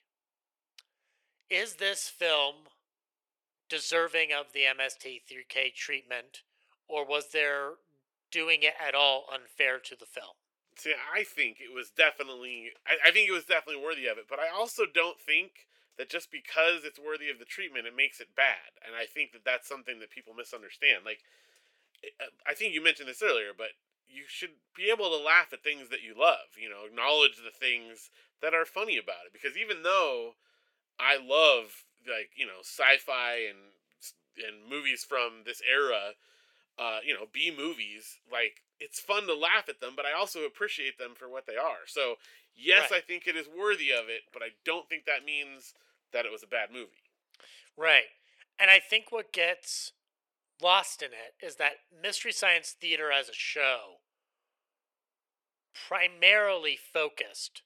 Is this film deserving of the MST3K treatment, or was there doing it at all unfair to the film? See, i think it was definitely I, I think it was definitely worthy of it but i also don't think that just because it's worthy of the treatment it makes it bad and i think that that's something that people misunderstand like i think you mentioned this earlier but you should be able to laugh at things that you love you know acknowledge the things that are funny about it because even though i love like you know sci-fi and and movies from this era uh you know b movies like it's fun to laugh at them, but I also appreciate them for what they are. So, yes, right. I think it is worthy of it, but I don't think that means that it was a bad movie. Right. And I think what gets lost in it is that mystery science theater as a show primarily focused